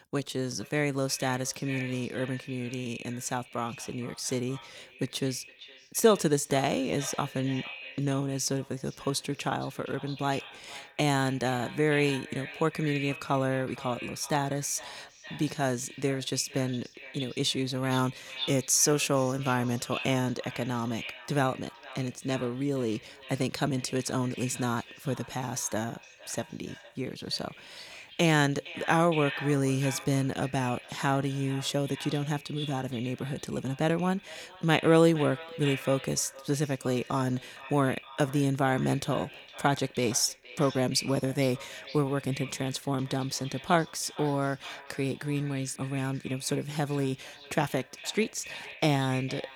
which is a very low-status community, urban community in the South Bronx in New York City, which is still to this day is often known as sort of like the poster child for urban blight and a very you know poor community of color. We call it low status because there's just been, you know, issues around its social, environmental and economic development and it's never really i think come into its own at least not for the past uh, 70 years or so. And our work really has been about how do you show that you don't have to move out of your neighborhood to live in a better one? My early work really focused specifically on more of the environmental project based programs whether they were working to transform dumps into parks or create greenways around you know sort of heavily trafficked streets and